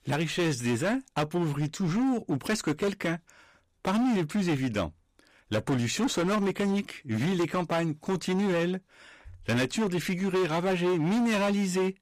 La richesse des uns appauvrit toujours ou presque quelqu'un. Parmi les plus évidents, la pollution sonore mécanique vit les campagnes continuelles. La nature défigurée, ravagée, minéralisée...